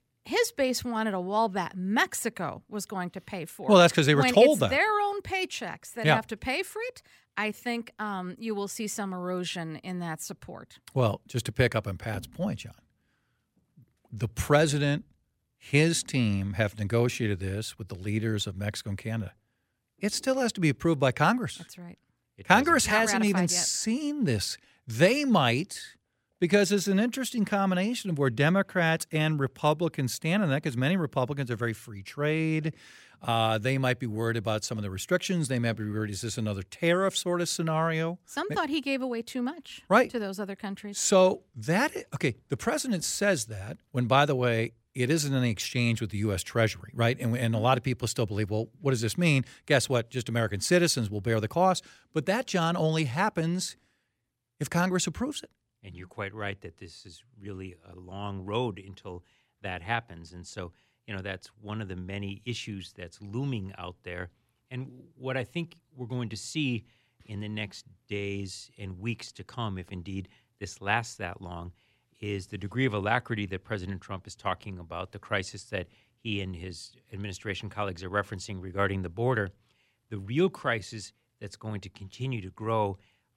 his base wanted a wall that Mexico was going to pay for. Well, that's cuz they were when told it's that. It's their own paychecks that yeah. have to pay for it. I think um, you will see some erosion in that support. Well, just to pick up on Pat's point, John. The president, his team have negotiated this with the leaders of Mexico and Canada. It still has to be approved by Congress. That's right. It Congress hasn't even yet. seen this. They might because it's an interesting combination of where Democrats and Republicans stand on that, because many Republicans are very free trade. Uh, they might be worried about some of the restrictions. They might be worried, is this another tariff sort of scenario? Some but, thought he gave away too much right. to those other countries. So that, is, okay, the president says that when, by the way, it isn't an exchange with the U.S. Treasury, right? And, and a lot of people still believe, well, what does this mean? Guess what? Just American citizens will bear the cost. But that, John, only happens if Congress approves it. And you're quite right that this is really a long road until that happens. And so, you know, that's one of the many issues that's looming out there. And what I think we're going to see in the next days and weeks to come, if indeed this lasts that long, is the degree of alacrity that President Trump is talking about, the crisis that he and his administration colleagues are referencing regarding the border, the real crisis that's going to continue to grow.